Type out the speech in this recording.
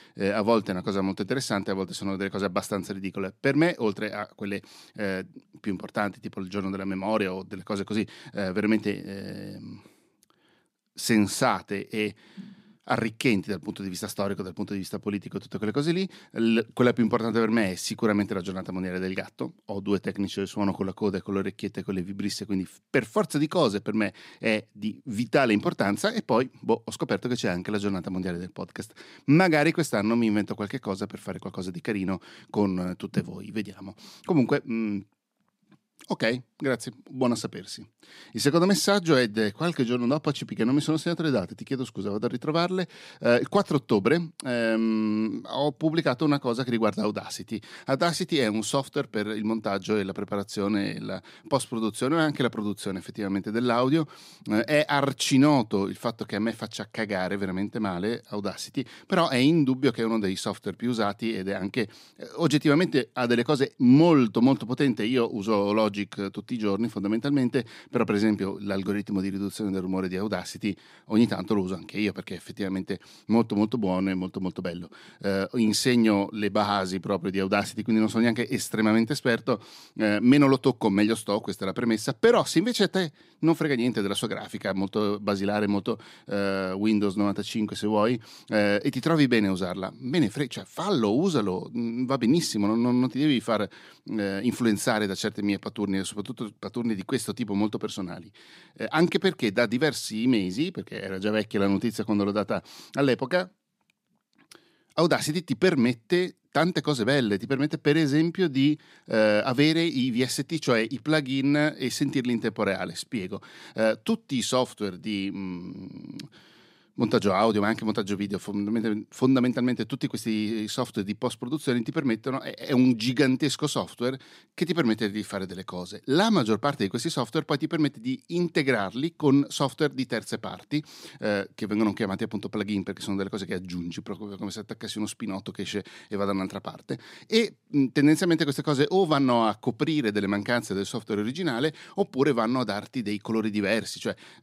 Eh, a volte è una cosa molto interessante, a volte sono delle cose abbastanza ridicole. Per me, oltre a quelle eh, più importanti, tipo il giorno della memoria o delle cose così eh, veramente eh, sensate e... Mm arricchenti dal punto di vista storico, dal punto di vista politico, tutte quelle cose lì L- quella più importante per me è sicuramente la giornata mondiale del gatto ho due tecnici del suono con la coda e con le orecchiette e con le vibrisse quindi f- per forza di cose per me è di vitale importanza e poi boh, ho scoperto che c'è anche la giornata mondiale del podcast magari quest'anno mi invento qualche cosa per fare qualcosa di carino con eh, tutte voi vediamo comunque mh, ok, grazie, buona sapersi il secondo messaggio è qualche giorno dopo ACP che non mi sono segnato le date ti chiedo scusa, vado a ritrovarle eh, il 4 ottobre ehm, ho pubblicato una cosa che riguarda Audacity Audacity è un software per il montaggio e la preparazione e la post-produzione e anche la produzione effettivamente dell'audio eh, è arcinoto il fatto che a me faccia cagare veramente male Audacity, però è indubbio che è uno dei software più usati ed è anche eh, oggettivamente ha delle cose molto molto potenti. io uso tutti i giorni, fondamentalmente, però, per esempio, l'algoritmo di riduzione del rumore di Audacity ogni tanto lo uso anche io perché è effettivamente molto, molto buono e molto, molto bello. Eh, insegno le basi proprio di Audacity, quindi non sono neanche estremamente esperto. Eh, meno lo tocco, meglio sto. Questa è la premessa. però se invece a te non frega niente della sua grafica, molto basilare, molto eh, Windows 95, se vuoi eh, e ti trovi bene a usarla, bene, cioè, fallo, usalo, va benissimo. Non, non ti devi far eh, influenzare da certe mie patture. Soprattutto pattern di questo tipo molto personali, eh, anche perché da diversi mesi, perché era già vecchia la notizia quando l'ho data all'epoca, Audacity ti permette tante cose belle. Ti permette, per esempio, di eh, avere i VST, cioè i plugin e sentirli in tempo reale. Spiego, eh, tutti i software di. Mm, Montaggio audio, ma anche montaggio video. Fondamentalmente, fondamentalmente tutti questi software di post-produzione ti permettono, è, è un gigantesco software che ti permette di fare delle cose. La maggior parte di questi software poi ti permette di integrarli con software di terze parti, eh, che vengono chiamati appunto plugin, perché sono delle cose che aggiungi, proprio come se attaccassi uno spinotto che esce e va da un'altra parte. E mh, tendenzialmente queste cose o vanno a coprire delle mancanze del software originale, oppure vanno a darti dei colori diversi, cioè